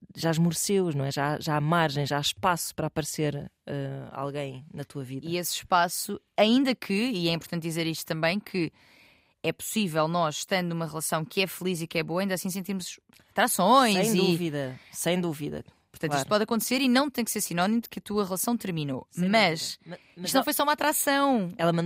já esmoreceu não é? já, já há margem, já há espaço para aparecer uh, Alguém na tua vida E esse espaço, ainda que E é importante dizer isto também Que é possível nós, estando numa relação Que é feliz e que é boa, ainda assim sentirmos Trações Sem dúvida, e... sem dúvida então, claro. isto pode acontecer e não tem que ser sinónimo de que a tua relação terminou. Sim, mas... mas isto mas ela... não foi só uma atração. Ela